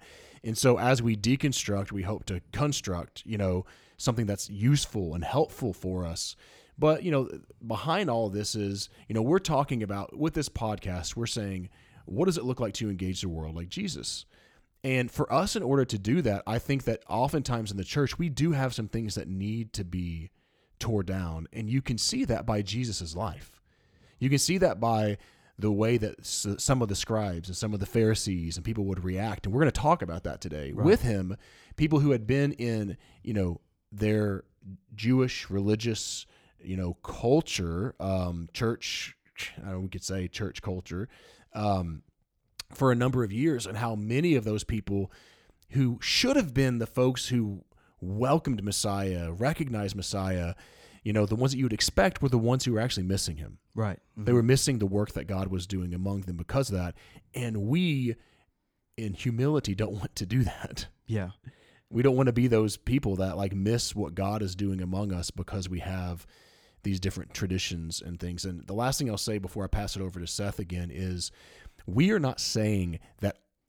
and so as we deconstruct we hope to construct you know something that's useful and helpful for us but you know, behind all of this is you know we're talking about with this podcast. We're saying what does it look like to engage the world like Jesus? And for us, in order to do that, I think that oftentimes in the church we do have some things that need to be tore down. And you can see that by Jesus's life. You can see that by the way that some of the scribes and some of the Pharisees and people would react. And we're going to talk about that today right. with him. People who had been in you know their Jewish religious you know culture, um church uh, we could say church culture um, for a number of years and how many of those people who should have been the folks who welcomed Messiah, recognized Messiah, you know the ones that you would expect were the ones who were actually missing him, right mm-hmm. they were missing the work that God was doing among them because of that, and we in humility don't want to do that, yeah, we don't want to be those people that like miss what God is doing among us because we have, these different traditions and things, and the last thing I'll say before I pass it over to Seth again is, we are not saying that